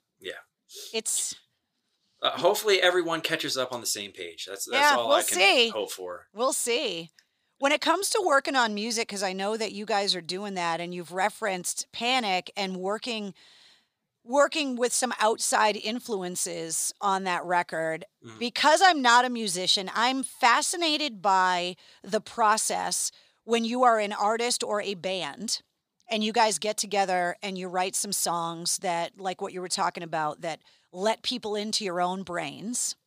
Yeah. It's. Uh, hopefully, everyone catches up on the same page. That's, that's yeah, all we'll I can see. hope for. We'll see. When it comes to working on music, because I know that you guys are doing that and you've referenced Panic and working, working with some outside influences on that record. Mm-hmm. Because I'm not a musician, I'm fascinated by the process when you are an artist or a band and you guys get together and you write some songs that, like what you were talking about, that. Let people into your own brains.